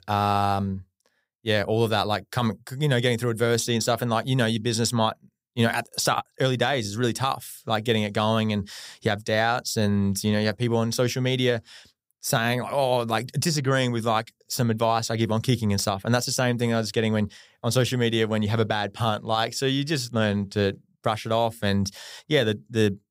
um yeah all of that like coming you know getting through adversity and stuff and like you know your business might you know at start early days is really tough like getting it going and you have doubts and you know you have people on social media saying oh like disagreeing with like some advice I give on kicking and stuff. And that's the same thing I was getting when on social media when you have a bad punt. Like so you just learn to brush it off. And yeah, the the